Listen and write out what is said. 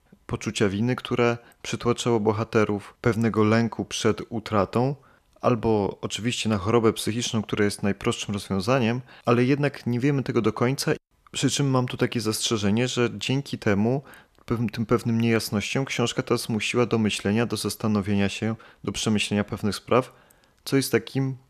poczucia winy, które przytłaczało bohaterów, pewnego lęku przed utratą. Albo oczywiście na chorobę psychiczną, która jest najprostszym rozwiązaniem, ale jednak nie wiemy tego do końca. Przy czym mam tu takie zastrzeżenie, że dzięki temu, tym pewnym niejasnościom, książka ta zmusiła do myślenia, do zastanowienia się, do przemyślenia pewnych spraw, co jest takim